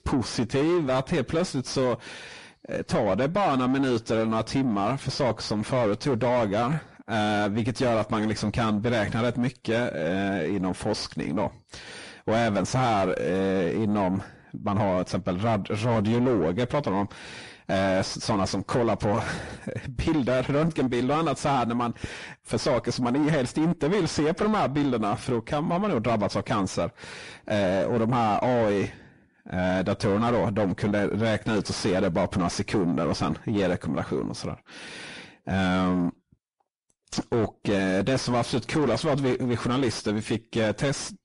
Att helt plötsligt så tar det bara några minuter eller några timmar för saker som förut tog dagar. Eh, vilket gör att man liksom kan beräkna rätt mycket eh, inom forskning. Då. Och även så här eh, inom, man har till exempel radi- radiologer pratar de om. Sådana som kollar på bilder, röntgenbilder och annat så här. När man för saker som man helst inte vill se på de här bilderna. För då kan, har man nog drabbats av cancer. Och de här AI-datorerna då. De kunde räkna ut och se det bara på några sekunder. Och sen ge rekommendation och rekommendationer. Och det som var absolut coolast var att vi, vi journalister vi fick test,